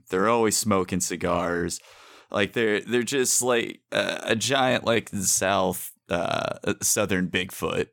They're always smoking cigars. like they're they're just like a, a giant like the South, uh, Southern bigfoot